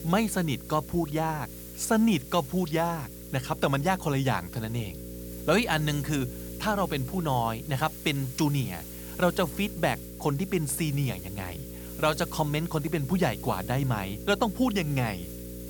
ไม่สนิทก็พูดยากสนิทก็พูดยากนะครับแต่มันยากคนละอย่างเท่านั้นเองแล้วอีกอันหนึ่งคือถ้าเราเป็นผู้น้อยนะครับเป็นจูเนียเราจะฟีดแบ็กคนที่เป็นซีเนียยังไงเราจะคอมเมนต์คนที่เป็นผู้ใหญ่กว่าได้ไหมเราต้องพูดยังไง